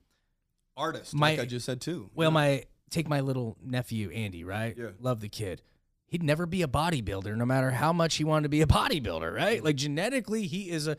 artist, my, like I just said too. Well yeah. my take my little nephew Andy, right? Yeah. Love the kid. He'd never be a bodybuilder, no matter how much he wanted to be a bodybuilder, right? Like genetically, he is a